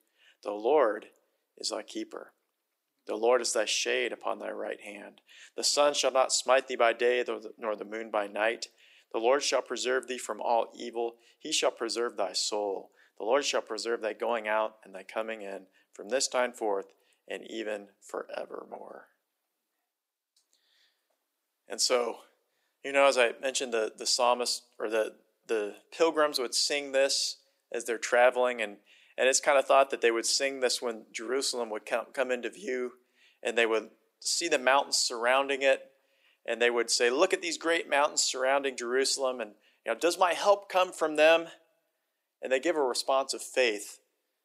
The Lord is thy keeper. The Lord is thy shade upon thy right hand. The sun shall not smite thee by day nor the moon by night. The Lord shall preserve thee from all evil. He shall preserve thy soul. The Lord shall preserve thy going out and thy coming in from this time forth and even forevermore. And so, you know, as I mentioned, the the psalmist or the the pilgrims would sing this as they're traveling. And and it's kind of thought that they would sing this when Jerusalem would come come into view, and they would see the mountains surrounding it, and they would say, Look at these great mountains surrounding Jerusalem. And, you know, does my help come from them? And they give a response of faith,